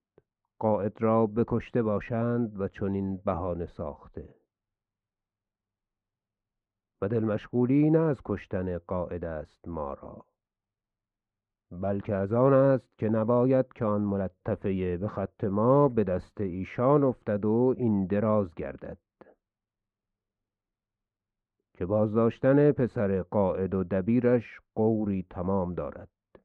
قاعد را بکشته باشند و چنین بهانه ساخته و دل نه از کشتن قاعد است ما را بلکه از آن است که نباید که آن ملطفه به خط ما به دست ایشان افتد و این دراز گردد که بازداشتن پسر قاعد و دبیرش قوری تمام دارد